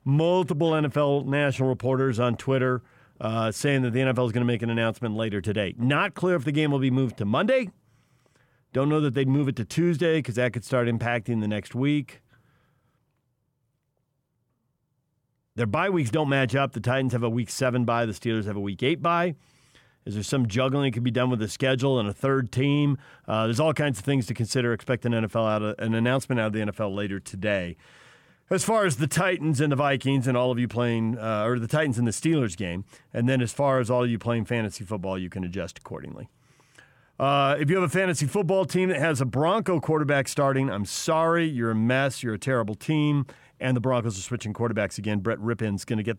Multiple NFL national reporters on Twitter uh, saying that the NFL is going to make an announcement later today. Not clear if the game will be moved to Monday. Don't know that they'd move it to Tuesday because that could start impacting the next week. Their bye weeks don't match up. The Titans have a week seven bye, the Steelers have a week eight bye. Is there some juggling could be done with the schedule and a third team? Uh, there's all kinds of things to consider. Expect an NFL out of, an announcement out of the NFL later today. As far as the Titans and the Vikings and all of you playing, uh, or the Titans and the Steelers game, and then as far as all of you playing fantasy football, you can adjust accordingly. Uh, if you have a fantasy football team that has a Bronco quarterback starting, I'm sorry, you're a mess. You're a terrible team, and the Broncos are switching quarterbacks again. Brett Ripon's going to